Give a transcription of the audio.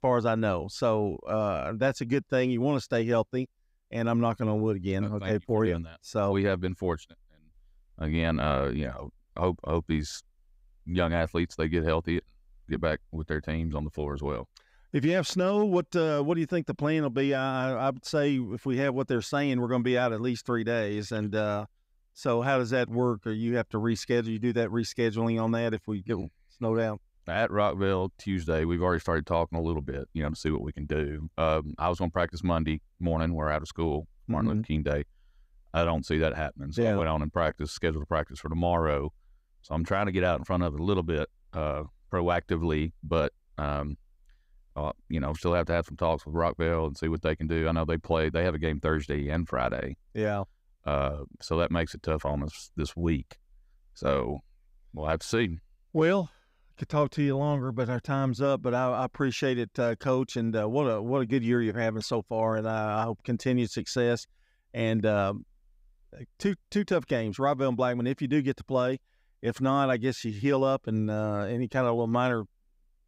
as i know so uh that's a good thing you want to stay healthy and i'm not going on wood again no, okay you for, for you that. so we have been fortunate and again uh you yeah, know i hope I hope these young athletes they get healthy get back with their teams on the floor as well if you have snow what uh what do you think the plan will be i i would say if we have what they're saying we're going to be out at least three days and uh so, how does that work? Or you have to reschedule? You do that rescheduling on that if we get snowed out? At Rockville Tuesday, we've already started talking a little bit, you know, to see what we can do. Um, I was on practice Monday morning. We're out of school, mm-hmm. Martin Luther King Day. I don't see that happening. So, yeah. I went on in practice, scheduled the practice for tomorrow. So, I'm trying to get out in front of it a little bit uh, proactively, but, um, uh, you know, still have to have some talks with Rockville and see what they can do. I know they play, they have a game Thursday and Friday. Yeah. Uh, so that makes it tough on us this week. So, well, I've seen. Well, I could talk to you longer, but our time's up. But I, I appreciate it, uh, Coach, and uh, what a what a good year you're having so far, and I, I hope continued success. And uh, two, two tough games, Rodville and Blackman. If you do get to play, if not, I guess you heal up and uh, any kind of little minor